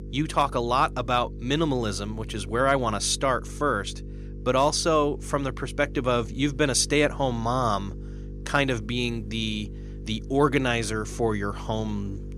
You talk a lot about minimalism, which is where I want to start first, but also from the perspective of you've been a stay at home mom, kind of being the, the organizer for your home